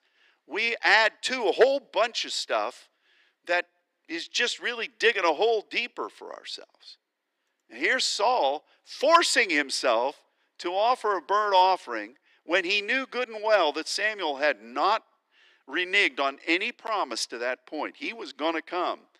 we add to a whole bunch of stuff that is just really digging a hole deeper for ourselves and here's saul forcing himself to offer a burnt offering when he knew good and well that samuel had not reneged on any promise to that point he was going to come